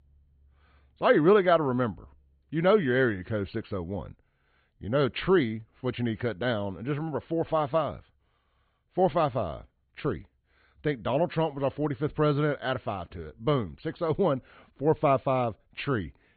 So all you really got to remember. You know your area code 601. You know tree for what you need cut down. And just remember 455. 455, tree. Think Donald Trump was our 45th president? Add a five to it. Boom. 601, 455, tree.